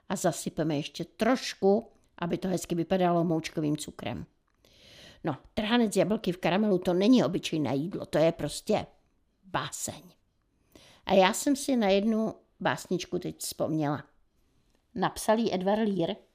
a zasypeme ještě trošku, aby to hezky vypadalo moučkovým cukrem. No, trhanec jablky v karamelu to není obyčejné jídlo, to je prostě báseň. A já jsem si na jednu básničku teď vzpomněla. Napsal ji Edvard Lír,